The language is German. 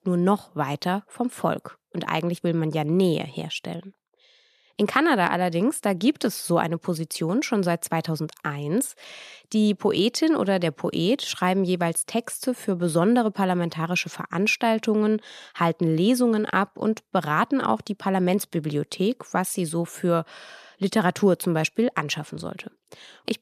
nur noch weiter vom Volk. Und eigentlich will man ja Nähe herstellen. In Kanada allerdings, da gibt es so eine Position schon seit 2001. Die Poetin oder der Poet schreiben jeweils Texte für besondere parlamentarische Veranstaltungen, halten Lesungen ab und beraten auch die Parlamentsbibliothek, was sie so für Literatur zum Beispiel anschaffen sollte. Ich